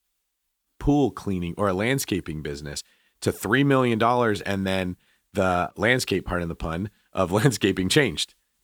pool cleaning or a landscaping business to $3 million and then the landscape part in the pun. Of landscaping changed,